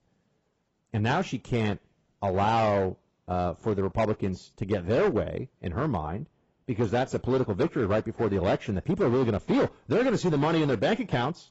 And now she can't allow uh, for the Republicans to get their way in her mind, because that's a political victory right before the election that people are really going to feel. They're going to see the money in their bank accounts.